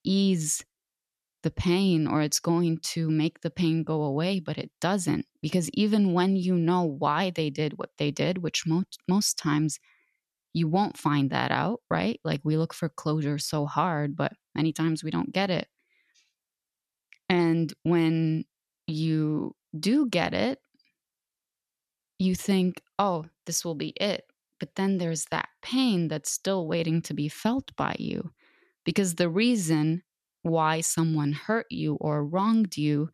ease the pain or it's going to make the pain go away but it doesn't because even when you know why they did what they did which most most times you won't find that out right like we look for closure so hard but many times we don't get it and when you do get it, you think, oh, this will be it. But then there's that pain that's still waiting to be felt by you. Because the reason why someone hurt you or wronged you